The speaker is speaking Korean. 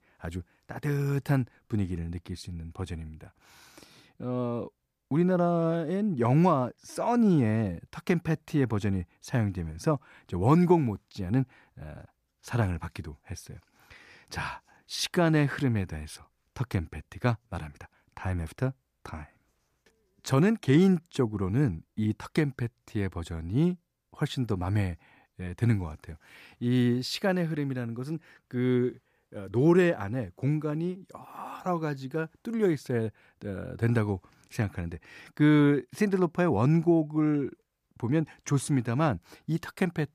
아주 따뜻한 분위기를 느낄 수 있는 버전입니다. 어, 우리나라엔 영화 써니의 턱앤패티의 버전이 사용되면서 원곡 못지않은 사랑을 받기도 했어요. 자, 시간의 흐름에 대해서 턱앤패티가 말합니다. Time after time. 저는 개인적으로는 이 턱앤패티의 버전이 훨씬 더 마음에 예, 되는 것 같아요. 이 시간의 흐름이라는 것은 그 노래 안에 공간이 여러 가지가 뚫려 있어야 된다고 생각하는데 그 샌드로파의 원곡을 보면 좋습니다만 이터켄